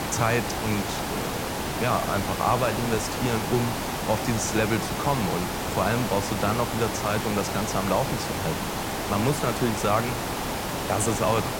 Zeit und äh, ja einfach Arbeit investieren, um auf dieses Level zu kommen. Und vor allem brauchst du dann auch wieder Zeit, um das Ganze am Laufen zu halten. Man muss natürlich sagen, dass es auch